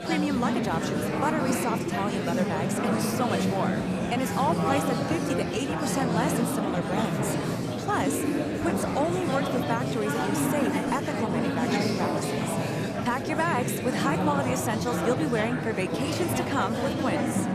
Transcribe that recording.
premium luggage options buttery soft italian leather bags and so much more and is all priced at 50 to 80 percent less than similar brands plus Quince only works with factories that use safe and ethical manufacturing practices. Pack your bags with high-quality essentials you'll be wearing for vacations to come with Quince.